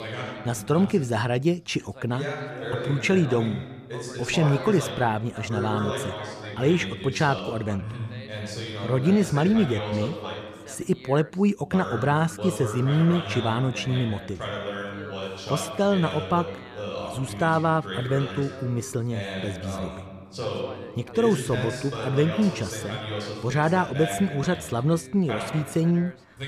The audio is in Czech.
na stromky v zahradě či okna a průčelí domů. Ovšem nikoli správně až na Vánoce, ale již od počátku adventu. Rodiny s malými dětmi si i polepují okna obrázky se zimními či vánočními motivy. Kostel naopak zůstává v adventu úmyslně bez výzdoby. Některou sobotu v adventním čase pořádá obecní úřad slavnostní rozsvícení